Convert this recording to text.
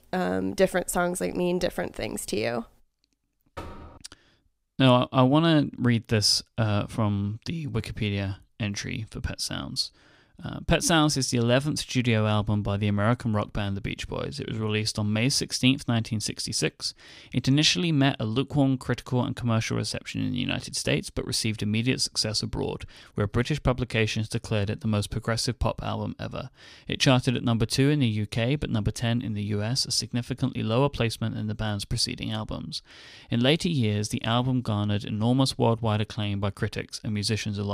um, different songs like mean different things to you now i want to read this uh, from the wikipedia entry for pet sounds uh, Pet Sounds is the eleventh studio album by the American rock band the Beach Boys. It was released on May 16, 1966. It initially met a lukewarm critical and commercial reception in the United States, but received immediate success abroad, where British publications declared it the most progressive pop album ever. It charted at number two in the UK, but number ten in the US, a significantly lower placement than the band's preceding albums. In later years, the album garnered enormous worldwide acclaim by critics and musicians